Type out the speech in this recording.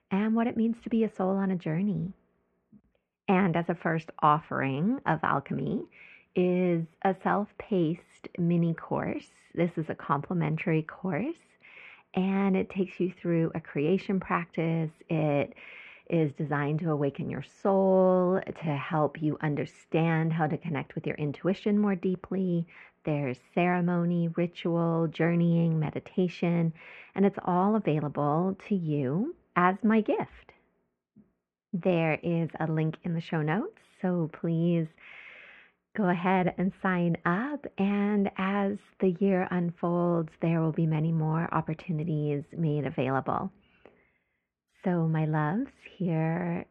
and what it means to be a soul on a journey. And as a first offering of alchemy, is a self paced mini course. This is a complimentary course. And it takes you through a creation practice. It is designed to awaken your soul, to help you understand how to connect with your intuition more deeply. There's ceremony, ritual, journeying, meditation, and it's all available to you as my gift. There is a link in the show notes, so please. Go ahead and sign up. And as the year unfolds, there will be many more opportunities made available. So, my loves, here